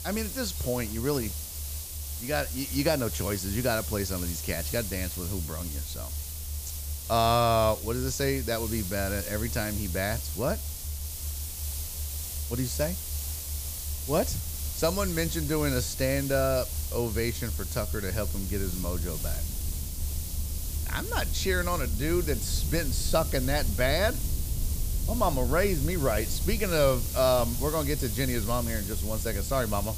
i mean at this point you really you got you, you got no choices you got to play some of these cats you got to dance with who brung you so uh what does it say that would be better every time he bats what what do you say what someone mentioned doing a stand-up ovation for tucker to help him get his mojo back I'm not cheering on a dude that's been sucking that bad. My mama raised me right. Speaking of, um, we're gonna get to Jenny's mom here in just one second. Sorry, mama.